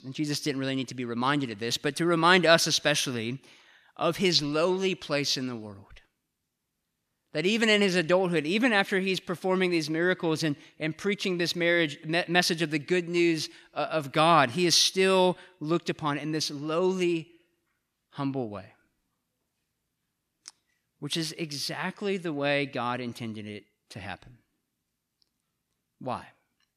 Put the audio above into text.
and Jesus didn't really need to be reminded of this, but to remind us especially of his lowly place in the world. That even in his adulthood, even after he's performing these miracles and, and preaching this marriage, message of the good news of God, he is still looked upon in this lowly, humble way, which is exactly the way God intended it to happen. Why?